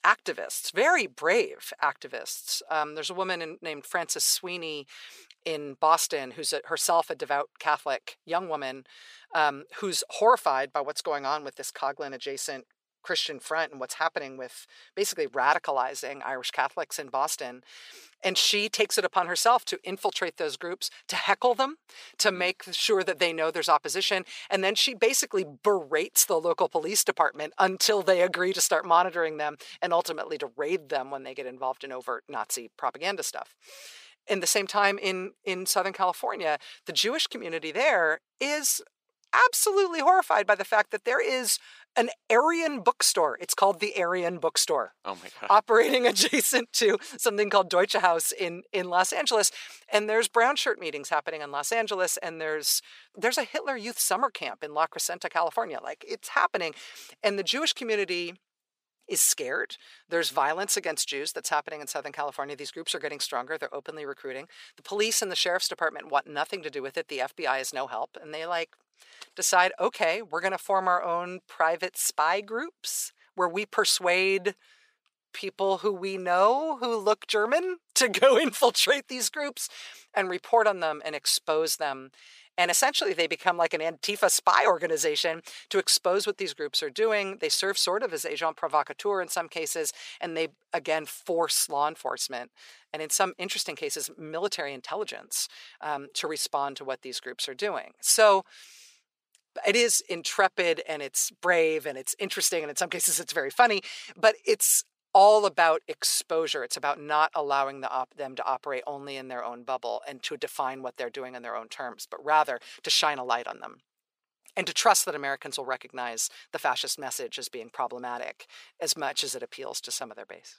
Activists, very brave activists. Um, there's a woman in, named Frances Sweeney in Boston who's a, herself a devout Catholic young woman um, who's horrified by what's going on with this Coughlin adjacent Christian front and what's happening with basically radicalizing Irish Catholics in Boston. And she takes it upon herself to infiltrate those groups, to heckle them, to make sure that they know there's opposition. And then she basically berates the local police department until they agree to start monitoring them and ultimately to raid them when they get involved in overt Nazi propaganda stuff. In the same time, in, in Southern California, the Jewish community there is absolutely horrified by the fact that there is. An Aryan bookstore. It's called the Aryan bookstore. Oh my God. Operating adjacent to something called Deutsche House in in Los Angeles. And there's brown shirt meetings happening in Los Angeles. And there's there's a Hitler youth summer camp in La Crescenta, California. Like it's happening. And the Jewish community is scared. There's violence against Jews that's happening in Southern California. These groups are getting stronger. They're openly recruiting. The police and the sheriff's department want nothing to do with it. The FBI is no help. And they like decide, okay, we're gonna form our own private spy groups where we persuade people who we know who look German to go infiltrate these groups and report on them and expose them. And essentially they become like an Antifa spy organization to expose what these groups are doing. They serve sort of as agent provocateur in some cases, and they again force law enforcement and in some interesting cases, military intelligence um, to respond to what these groups are doing. So it is intrepid and it's brave and it's interesting, and in some cases, it's very funny, but it's all about exposure. It's about not allowing the op- them to operate only in their own bubble and to define what they're doing in their own terms, but rather to shine a light on them and to trust that Americans will recognize the fascist message as being problematic as much as it appeals to some of their base.